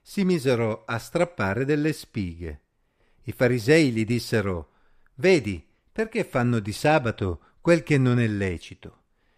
si misero a strappare delle spighe. I farisei gli dissero, vedi, perché fanno di sabato quel che non è lecito?